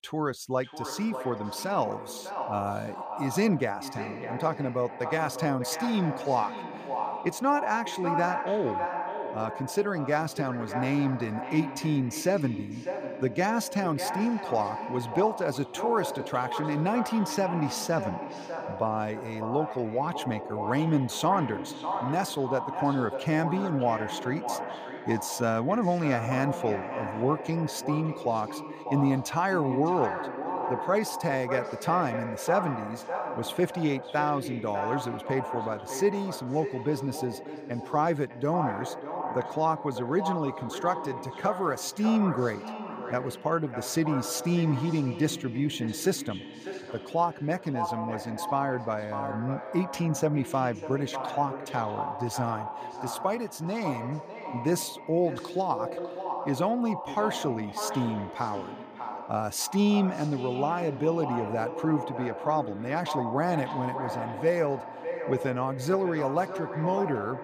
tourists like to see for themselves uh, is in Gastown. I'm talking about the Gastown steam clock. It's not actually that old, uh, considering Gastown was named in 1870. The Gastown Steam Clock was built as a tourist attraction in 1977 by a local watchmaker, Raymond Saunders, nestled at the corner of Camby and Water Streets. It's uh, one of only a handful of working steam clocks in the entire world. The price tag at the time in the 70s was $58,000. It was paid for by the city, some local businesses, and private donors. The clock was originally constructed to cover a steam grate. That was part of the city's steam heating distribution system. The clock mechanism was inspired by an 1875 British clock tower design. Despite its name, this old clock is only partially steam powered. Uh, steam and the reliability of that proved to be a problem. They actually ran it when it was unveiled with an auxiliary electric motor.